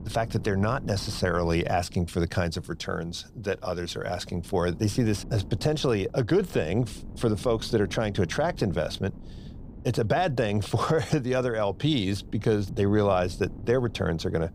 the fact that they're not necessarily asking for the kinds of returns that others are asking for they see this as potentially a good thing f- for the folks that are trying to attract investment it's a bad thing for the other lps because they realize that their returns are going to